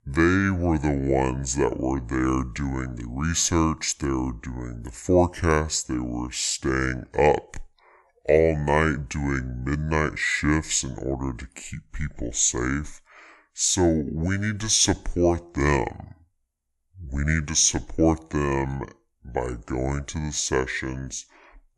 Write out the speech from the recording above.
They were the ones that were there doing the research, they were doing the forecast, they were staying up all night doing midnight shifts in order to keep people safe. So we need to support them. We need to support them by going to the sessions,